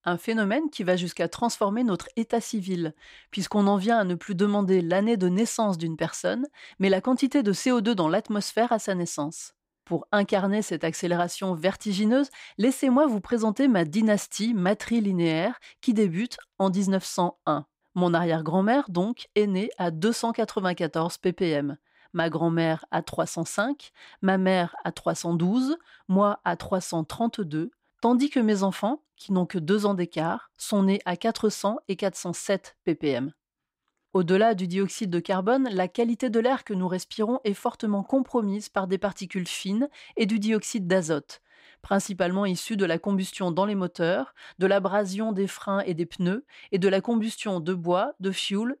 Un phénomène qui va jusqu'à transformer notre état civil, puisqu'on en vient à ne plus demander l'année de naissance d'une personne, mais la quantité de CO2 dans l'atmosphère à sa naissance. Pour incarner cette accélération vertigineuse, laissez-moi vous présenter ma dynastie matrilinéaire qui débute en 1901. Mon arrière-grand-mère, donc, est née à 294 ppm. Ma grand-mère à 305, ma mère à 312, moi à 332, Tandis que mes enfants, qui n'ont que deux ans d'écart, sont nés à 400 et 407 ppm. Au-delà du dioxyde de carbone, la qualité de l'air que nous respirons est fortement compromise par des particules fines et du dioxyde d'azote, principalement issus de la combustion dans les moteurs, de l'abrasion des freins et des pneus, et de la combustion de bois, de fioul